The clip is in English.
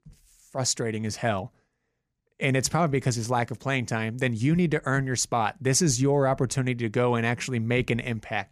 frustrating as hell, and it's probably because his lack of playing time. Then you need to earn your spot. This is your opportunity to go and actually make an